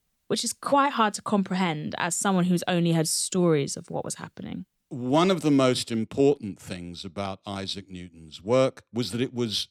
which is quite hard to comprehend as someone who's only heard stories of what was happening one of the most important things about isaac newton's work was that it was.